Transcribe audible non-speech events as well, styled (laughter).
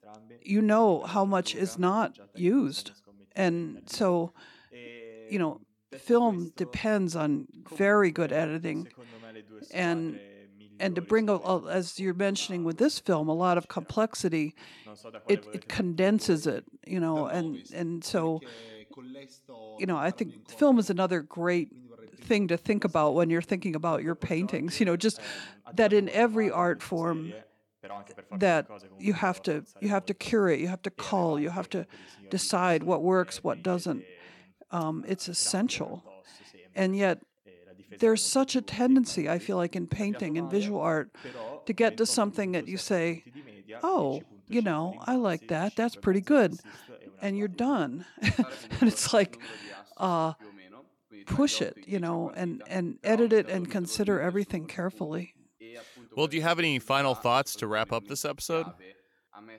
you know how much is not used and so you know film depends on very good editing and and to bring a as you're mentioning with this film a lot of complexity, it it condenses it, you know, and and so, you know, I think film is another great thing to think about when you're thinking about your paintings, you know, just that in every art form that you have to you have to curate, you have to cull, you have to decide what works, what doesn't. Um, it's essential, and yet there's such a tendency. I feel like in painting and visual art, to get to something that you say, "Oh, you know, I like that. That's pretty good," and you're done. (laughs) and it's like, uh, push it, you know, and and edit it, and consider everything carefully. Well, do you have any final thoughts to wrap up this episode?